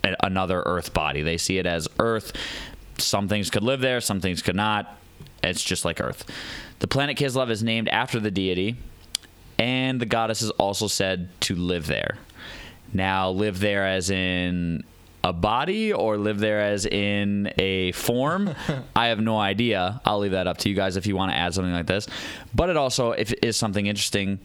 another earth body they see it as earth some things could live there some things could not it's just like earth the planet kislev is named after the deity and the goddess is also said to live there. Now, live there as in a body or live there as in a form? I have no idea. I'll leave that up to you guys if you want to add something like this. But it also if it is something interesting